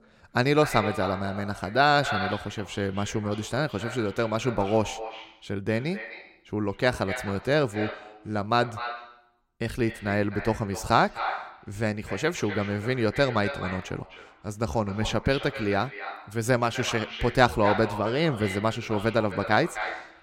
אני לא שם את זה על המאמן החדש, אני לא חושב שמשהו מאוד השתנה, אני חושב שזה יותר משהו בראש של דני. שהוא לוקח על עצמו יותר והוא למד איך להתנהל בתוך המשחק ואני חושב שהוא גם הבין יותר מה היתרונות שלו. אז נכון, הוא משפר את הקליעה וזה משהו שפותח לו הרבה דברים וזה משהו שהוא עובד עליו בקיץ,